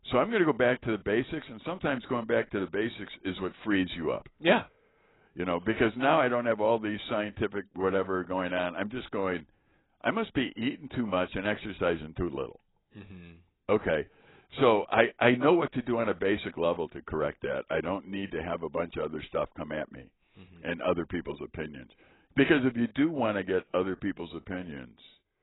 so i'm going to go back to the basics and sometimes going back to the basics is what frees you up yeah you know because now i don't have all these scientific whatever going on i'm just going i must be eating too much and exercising too little mm-hmm. okay so I, I know what to do on a basic level to correct that i don't need to have a bunch of other stuff come at me Mm-hmm. and other people's opinions because if you do want to get other people's opinions